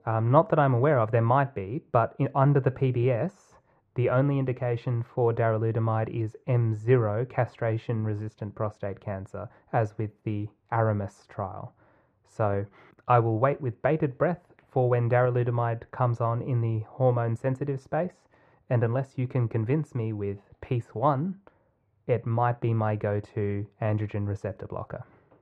Um, not that I'm aware of. There might be, but in, under the PBS. The only indication for darolutamide is M zero castration resistant prostate cancer, as with the Aramis trial. So, I will wait with bated breath for when darolutamide comes on in the hormone sensitive space. And unless you can convince me with piece one, it might be my go to androgen receptor blocker.